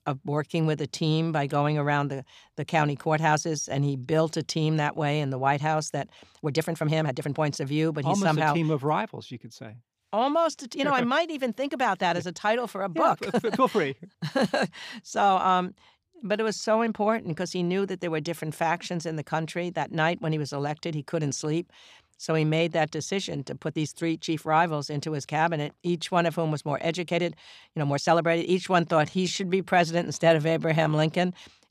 of working with a team by going around the, the county courthouses, and he built a team that way in the White House that were different from him, had different points of view, but he Almost somehow— a team of rivals, you could say. Almost, you know, I might even think about that as a title for a book. Go yeah, free. so, um, but it was so important because he knew that there were different factions in the country. That night when he was elected, he couldn't sleep. So he made that decision to put these three chief rivals into his cabinet, each one of whom was more educated, you know, more celebrated. Each one thought he should be president instead of Abraham Lincoln.